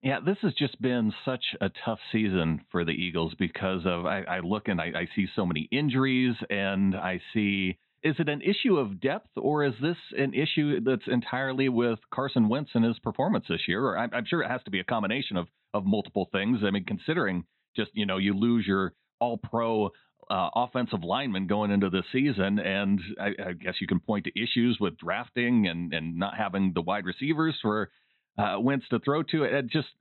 Yeah, this has just been such a tough season for the Eagles because of. I, I look and I, I see so many injuries, and I see—is it an issue of depth, or is this an issue that's entirely with Carson Wentz and his performance this year? Or I'm, I'm sure it has to be a combination of of multiple things. I mean, considering just you know you lose your All-Pro uh, offensive lineman going into this season, and I, I guess you can point to issues with drafting and and not having the wide receivers for. Uh, went to throw to it. it. Just,